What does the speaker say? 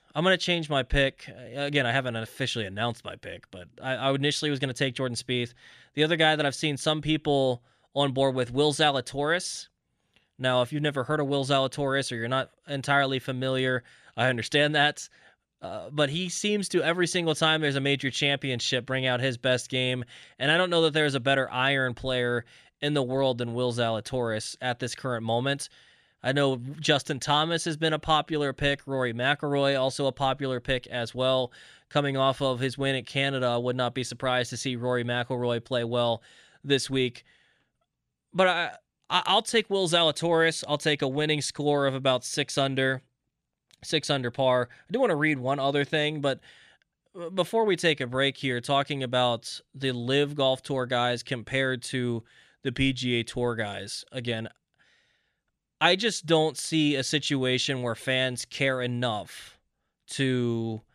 I'm gonna change my pick again. I haven't officially announced my pick, but I, I initially was gonna take Jordan Spieth. The other guy that I've seen some people on board with will Zalatoris. Now, if you've never heard of Will Zalatoris or you're not entirely familiar, I understand that. Uh, but he seems to every single time there's a major championship bring out his best game, and I don't know that there's a better iron player in the world than Will Zalatoris at this current moment. I know Justin Thomas has been a popular pick. Rory McIlroy, also a popular pick as well. Coming off of his win at Canada, would not be surprised to see Rory McIlroy play well this week. But I I'll take Will Zalatoris. I'll take a winning score of about six under, six under par. I do want to read one other thing, but before we take a break here, talking about the live golf tour guys compared to the PGA tour guys again. I just don't see a situation where fans care enough to